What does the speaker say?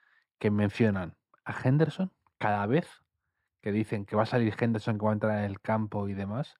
que mencionan a Henderson, cada vez que dicen que va a salir Henderson, que va a entrar en el campo y demás,